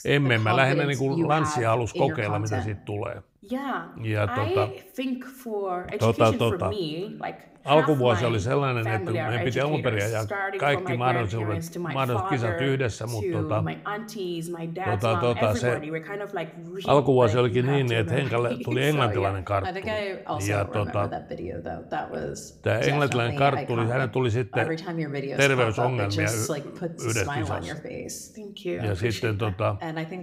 EM-mä. Lähinnä niin kuin Lanssia halusi kokeilla, mitä siitä tulee. Ja tota, tota, tota, alkuvuosi oli sellainen, että meidän piti alun ja kaikki mahdollisuudet, mahdolliset kisat yhdessä, mutta tota, tota, tota, se alkuvuosi olikin niin, että Henkalle tuli englantilainen kartturi. Ja tota, tämä englantilainen kartturi, hänen tuli sitten terveysongelmia yhdessä kisassa. Ja sitten tota,